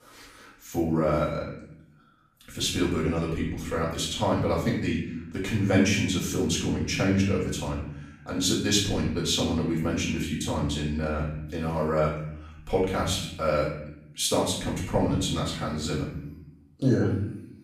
for uh, for spielberg and other people throughout this time but i think the the conventions of film scoring changed over time and it's at this point that someone that we've mentioned a few times in uh, in our uh, podcast uh, starts to come to prominence and that's hans zimmer yeah